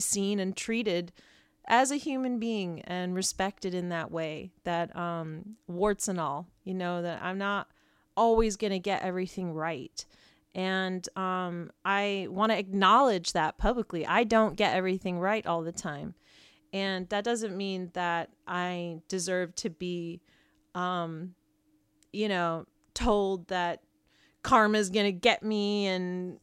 seen and treated as a human being and respected in that way that um, warts and all you know that i'm not always going to get everything right and um I wanna acknowledge that publicly. I don't get everything right all the time. And that doesn't mean that I deserve to be um, you know, told that karma's gonna get me and